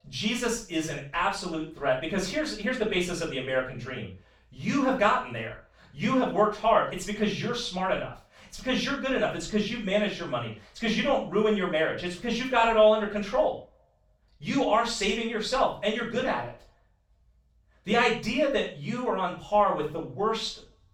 Jesus is an absolute threat. Because here's, here's the basis of the American dream you have gotten there. You have worked hard. It's because you're smart enough. It's because you're good enough. It's because you've managed your money. It's because you don't ruin your marriage. It's because you've got it all under control. You are saving yourself and you're good at it. The idea that you are on par with the worst